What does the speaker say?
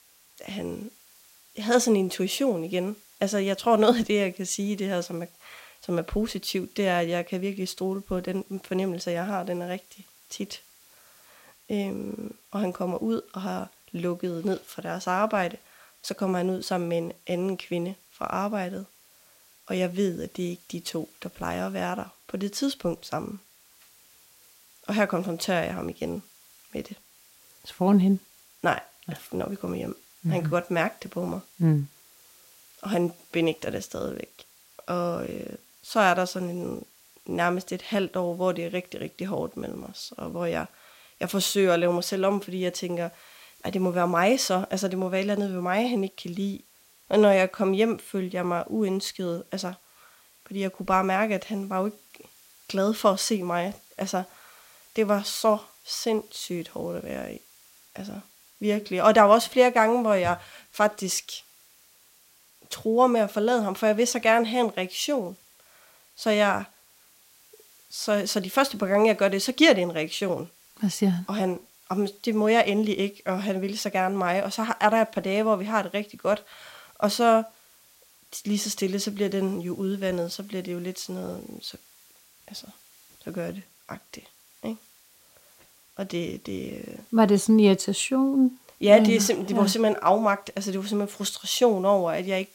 han... Jeg havde sådan en intuition igen. Altså jeg tror noget af det, jeg kan sige det her, som er, som er positivt, det er, at jeg kan virkelig stole på den fornemmelse, jeg har den er rigtig tit. Øhm, og han kommer ud og har lukket ned for deres arbejde. Så kommer han ud sammen med en anden kvinde fra arbejdet. Og jeg ved, at det er ikke de to, der plejer at være der på det tidspunkt sammen. Og her konfronterer jeg ham igen med det. Så hende? Nej, ja. efter, når vi kommer hjem. Mm. Han kunne godt mærke det på mig. Mm. Og han benægter det stadigvæk. Og øh, så er der sådan en, nærmest et halvt år, hvor det er rigtig, rigtig hårdt mellem os. Og hvor jeg, jeg forsøger at lave mig selv om, fordi jeg tænker, nej, det må være mig så. Altså, det må være et eller andet ved mig, han ikke kan lide. Og når jeg kom hjem, følte jeg mig uønsket. Altså, fordi jeg kunne bare mærke, at han var jo ikke glad for at se mig. Altså, det var så sindssygt hårdt at være i. Altså virkelig. Og der er jo også flere gange, hvor jeg faktisk tror med at forlade ham, for jeg vil så gerne have en reaktion. Så jeg, så, så de første par gange, jeg gør det, så giver det en reaktion. Hvad siger han? Og han, og det må jeg endelig ikke, og han vil så gerne mig. Og så er der et par dage, hvor vi har det rigtig godt. Og så lige så stille, så bliver den jo udvandet, så bliver det jo lidt sådan noget, så, altså, så gør det agtigt. Og det, det... Var det sådan en irritation? Ja det, er simp- ja, det var simpelthen afmagt. Altså, det var simpelthen frustration over, at jeg